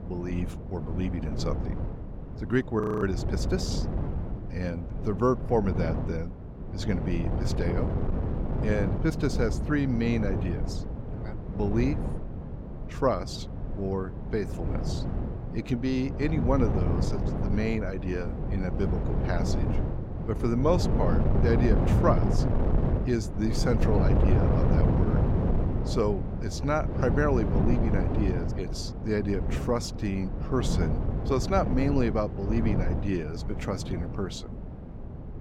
belief or believing in something. The Greek word is pistis, and the verb form of that then is going to be pisteo. And pistis has three main ideas. Okay. Belief. Trust or faithfulness. It can be any one of those. That's the main idea in a biblical passage. But for the most part, the idea of trust is the central idea of that word. So it's not primarily believing ideas, it's the idea of trusting a person. So it's not mainly about believing ideas, but trusting a person.